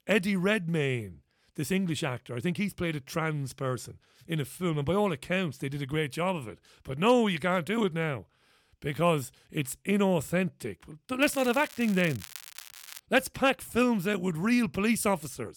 Eddie Redmayne, this English actor, I think he's played a trans person in a film. And by all accounts, they did a great job of it. But no, you can't do it now. Because it's inauthentic. Let's not have acting then. Let's pack films out with real police